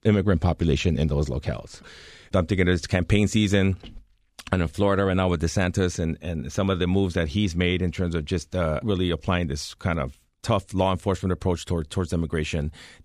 immigrant population in those locales. I'm thinking it's campaign season. And in Florida, and right now with DeSantis and and some of the moves that he's made in terms of just uh, really applying this kind of tough law enforcement approach toward, towards immigration,